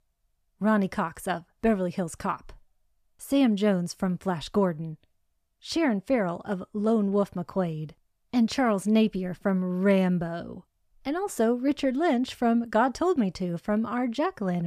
Ronnie Cox of Beverly Hills Cop, Sam Jones from Flash Gordon, Sharon Farrell of Lone Wolf McQuade, and Charles Napier from Rambo, and also Richard Lynch from God Told Me to from our Jack